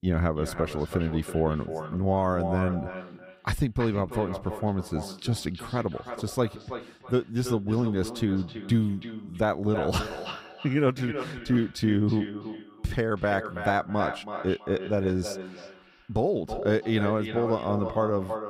you know have a special affinity for and with noir, and then I think Billy Bob Thornton's performance is just incredible, just like the just the willingness to do that little, you know, to to to pare back that much it, it, that is. Bold, uh, you know, it's bold on the part of